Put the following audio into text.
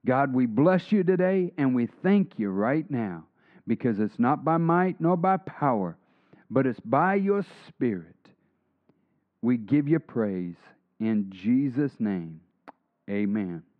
God, we bless you today and we thank you right now because it's not by might nor by power, but it's by your Spirit. We give you praise in Jesus' name. Amen.